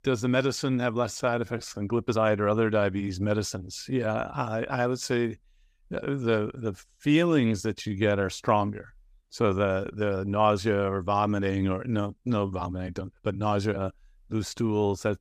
does the medicine have less side effects than glipizide or other diabetes medicines?" Yeah, I, I would say the, the feelings that you get are stronger. So the the nausea or vomiting or no no vomiting don't but nausea loose stools